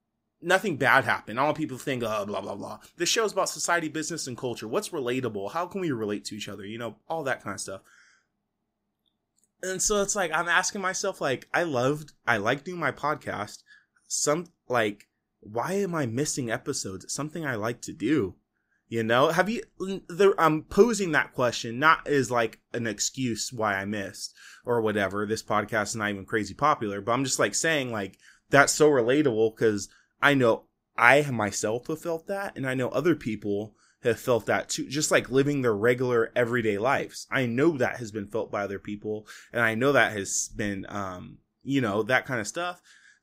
Nothing bad happened. All people think, uh, oh, blah, blah, blah. This show is about society, business, and culture. What's relatable? How can we relate to each other? You know, all that kind of stuff. And so it's like, I'm asking myself, like, I loved, I like doing my podcast. Some, like, why am I missing episodes? Something I like to do. You know, have you, I'm posing that question, not as like an excuse why I missed or whatever. This podcast is not even crazy popular, but I'm just like saying, like, that's so relatable because I know I myself have felt that and I know other people have felt that too, just like living their regular everyday lives. I know that has been felt by other people and I know that has been, um, you know, that kind of stuff.